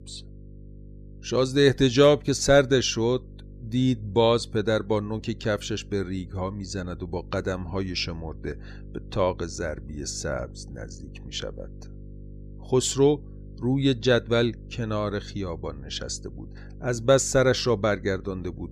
شازده احتجاب که سرده شد دید باز پدر با که کفشش به ریگ ها می زند و با قدم شمرده به تاق زربی سبز نزدیک می شود خسرو روی جدول کنار خیابان نشسته بود از بس سرش را برگردانده